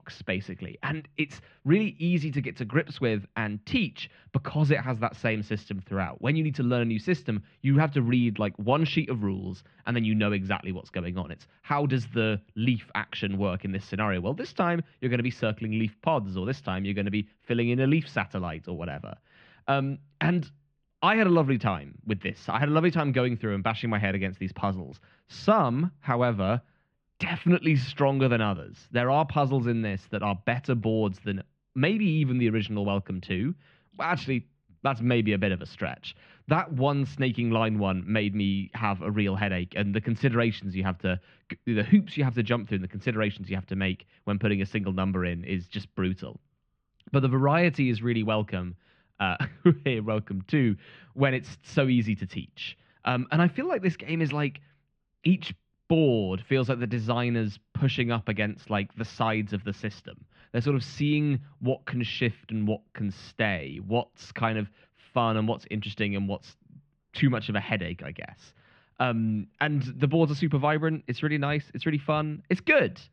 basically. And it's really easy to get to grips with and teach because it has that same system throughout. When you need to learn a new system, you have to read like one sheet of rules and then you know exactly what's going on. It's how does the leaf action work in this scenario? Well, this time you're gonna be circling leaf pods, or this time you're gonna be filling in a leaf satellite or whatever. Um, and i had a lovely time with this i had a lovely time going through and bashing my head against these puzzles some however definitely stronger than others there are puzzles in this that are better boards than maybe even the original welcome to actually that's maybe a bit of a stretch that one snaking line one made me have a real headache and the considerations you have to the hoops you have to jump through and the considerations you have to make when putting a single number in is just brutal but the variety is really welcome uh, hey, welcome to. When it's so easy to teach, um, and I feel like this game is like each board feels like the designers pushing up against like the sides of the system. They're sort of seeing what can shift and what can stay, what's kind of fun and what's interesting and what's too much of a headache, I guess. Um, and the boards are super vibrant. It's really nice. It's really fun. It's good.